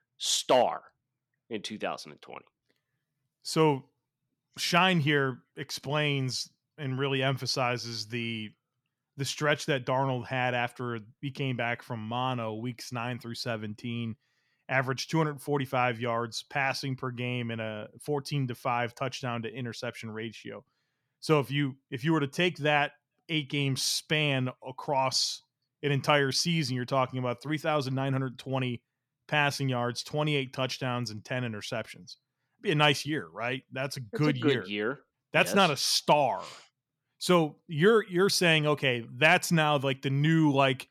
star in 2020. So Shine here explains and really emphasizes the the stretch that Darnold had after he came back from mono weeks 9 through 17. Average 245 yards passing per game in a 14 to five touchdown to interception ratio. So if you if you were to take that eight game span across an entire season, you're talking about 3,920 passing yards, 28 touchdowns, and 10 interceptions. It'd be a nice year, right? That's a, that's good, a good year. Year that's yes. not a star. So you're you're saying okay, that's now like the new like